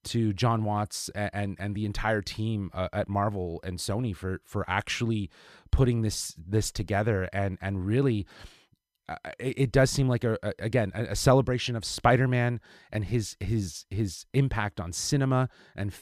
to John Watts and and, and the entire team uh, at Marvel and Sony for for actually putting this this together and and really. It does seem like a, a again a celebration of Spider Man and his his his impact on cinema and